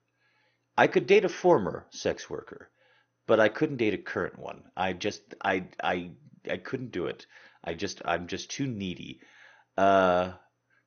I could date a former sex worker, but I couldn't date a current one. I just, I, I, I couldn't do it. I just, I'm just too needy. Uh